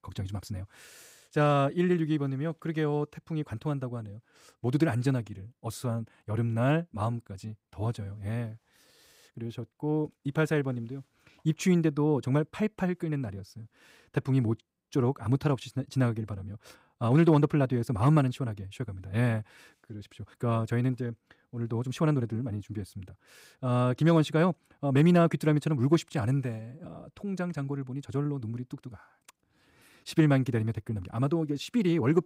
걱정이 좀앞서네요 자, 1162번 님이요. 그러게요. 태풍이 관통한다고 하네요. 모두들 안전하기를 어수선 여름날 마음까지 더워져요. 예. 그러셨고, 2841번 님도요. 입추인데도 정말 팔팔 끓는 날이었어요. 태풍이 모쪼록 아무 탈 없이 지나가길 바라며. 아, 오늘도 원더풀 라디오에서 마음만은 시원하게 쉬어갑니다. 예. 십시오 그러니까 저희는 이제 오늘도 좀 시원한 노래들 많이 준비했습니다. 아, 김영원 씨가요. 아, 매미나 귀뚜라미처럼 울고 싶지 않은데 아, 통장 잔고를 보니 저절로 눈물이 뚝뚝. 십일만 기다리며 댓글 남겨. 아마도 이게 일이 월급